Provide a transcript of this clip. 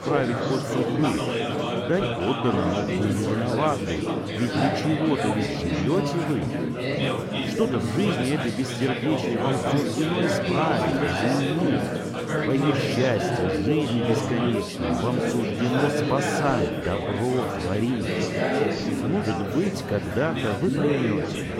ход судьбы. Дань отдана, но вы не виноваты. Ведь для чего-то ведь живете вы. И что-то в жизни этой бессердечной вам суждено исправить, изменить. Во имя счастья, жизни бесконечной, вам суждено спасать, добро творить. И, может быть, когда-то вы поймете,